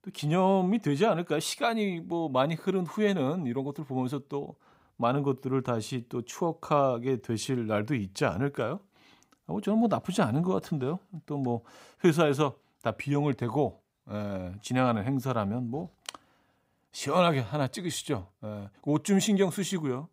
기념이 되지 않을까 시간이 뭐~ 많이 흐른 후에는 이런 것들을 보면서 또 많은 것들을 다시 또 추억하게 되실 날도 있지 않을까요 아~ 뭐 저는 뭐~ 나쁘지 않은 것 같은데요 또 뭐~ 회사에서 다 비용을 대고 에, 진행하는 행사라면 뭐~ 시원하게 하나 찍으시죠 옷좀 신경